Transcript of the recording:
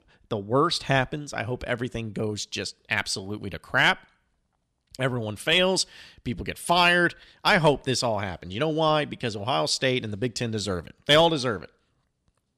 the worst happens. I hope everything goes just absolutely to crap. Everyone fails. People get fired. I hope this all happens. You know why? Because Ohio State and the Big Ten deserve it. They all deserve it.